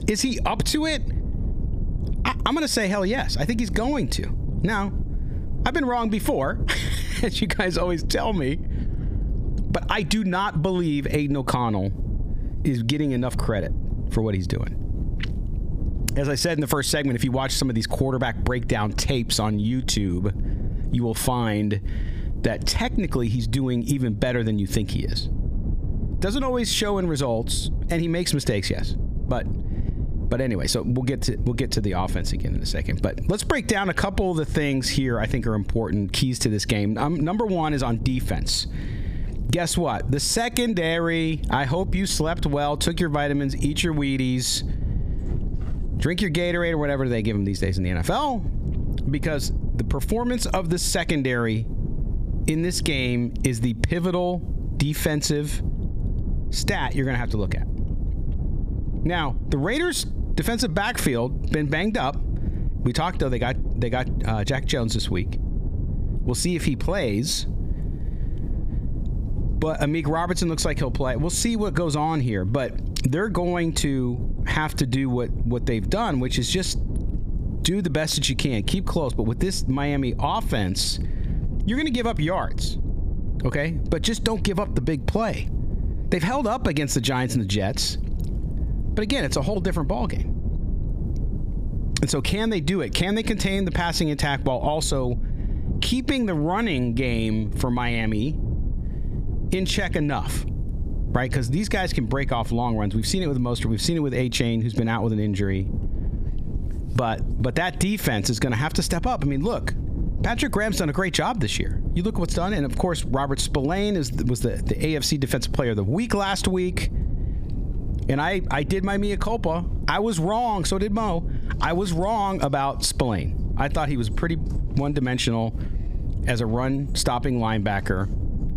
Is he up to it? I- I'm going to say, hell yes. I think he's going to. Now, I've been wrong before. As you guys always tell me, but I do not believe Aiden O'Connell is getting enough credit for what he's doing. As I said in the first segment, if you watch some of these quarterback breakdown tapes on YouTube, you will find that technically he's doing even better than you think he is. Doesn't always show in results, and he makes mistakes, yes, but. But anyway, so we'll get to we'll get to the offense again in a second. But let's break down a couple of the things here. I think are important keys to this game. Um, number one is on defense. Guess what? The secondary. I hope you slept well, took your vitamins, eat your Wheaties, drink your Gatorade or whatever they give them these days in the NFL, because the performance of the secondary in this game is the pivotal defensive stat you're going to have to look at. Now the Raiders. Defensive backfield been banged up. We talked though they got they got uh, Jack Jones this week. We'll see if he plays. But Amik Robertson looks like he'll play. We'll see what goes on here. But they're going to have to do what what they've done, which is just do the best that you can, keep close. But with this Miami offense, you're going to give up yards, okay? But just don't give up the big play. They've held up against the Giants and the Jets. But again, it's a whole different ball game. And so can they do it? Can they contain the passing attack while also keeping the running game for Miami in check enough? Right? Because these guys can break off long runs. We've seen it with Mostert. We've seen it with A-Chain, who's been out with an injury. But but that defense is going to have to step up. I mean, look, Patrick Graham's done a great job this year. You look at what's done. And, of course, Robert Spillane is, was the, the AFC defensive player of the week last week. And I I did my Mia culpa. I was wrong. So did Mo. I was wrong about Spillane. I thought he was pretty one dimensional as a run stopping linebacker